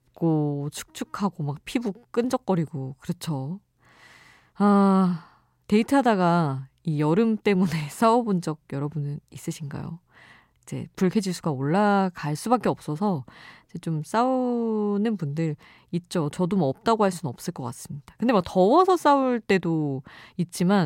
축축하고 막 피부 끈적거리고 그렇죠. 아, 데이트하다가 이 여름 때문에 싸워본 적 여러분은 있으신가요? 이제 불쾌지 수가 올라갈 수밖에 없어서 좀 싸우는 분들 있죠. 저도 뭐 없다고 할 수는 없을 것 같습니다. 근데 막 더워서 싸울 때도